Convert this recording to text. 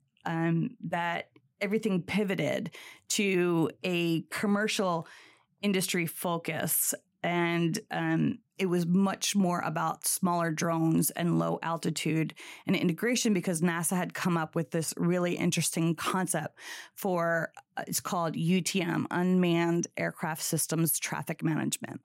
um, that everything pivoted to a commercial industry focus and um, it was much more about smaller drones and low altitude and integration because nasa had come up with this really interesting concept for uh, it's called utm unmanned aircraft systems traffic management